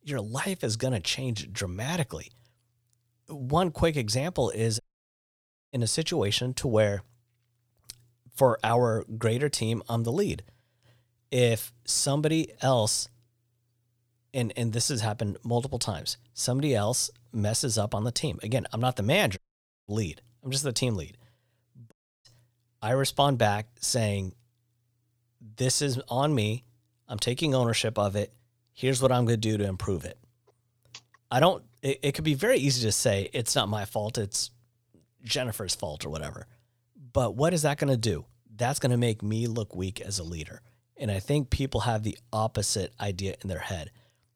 your life is going to change dramatically one quick example is in a situation to where for our greater team i'm the lead if somebody else and, and this has happened multiple times somebody else messes up on the team again i'm not the manager the lead i'm just the team lead but i respond back saying this is on me i'm taking ownership of it Here's what I'm going to do to improve it. I don't, it, it could be very easy to say it's not my fault. It's Jennifer's fault or whatever. But what is that going to do? That's going to make me look weak as a leader. And I think people have the opposite idea in their head.